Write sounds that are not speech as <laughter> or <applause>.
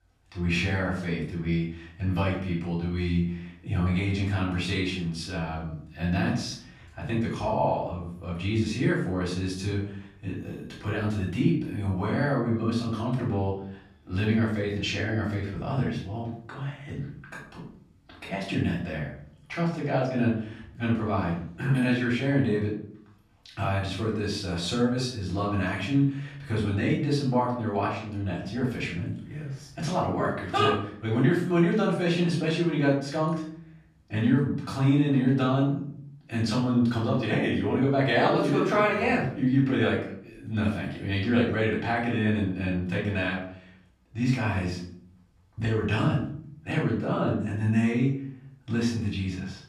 Do we share our faith? Do we invite people? Do we, you know, engage in conversations? Um, and that's. I think the call of, of Jesus here for us is to to put out into the deep. I mean, where are we most uncomfortable living our faith and sharing our faith with others? Well, go ahead, cast your net there. Trust that God's going to going to provide. <clears throat> and as you were sharing, David, I just wrote this uh, service is love in action because when they disembark and they're washing their nets, you're a fisherman. Yes, that's a lot of work. Huh. To, like when you're when you're done fishing, especially when you got skunked and you're cleaning and you're done. And someone comes up to you, hey, you want to go back yeah, out? Yeah, let's you, go try it again. You're pretty like, no, thank you. I mean, you're like ready to pack it in and, and take a nap. These guys, they were done. They were done. And then they listened to Jesus,